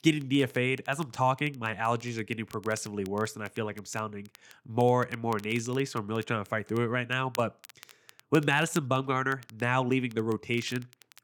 getting DFA'd. As I'm talking, my allergies are getting progressively worse, and I feel like I'm sounding more and more nasally, so I'm really trying to fight through it right now, but with Madison Bumgarner now leaving the rotation,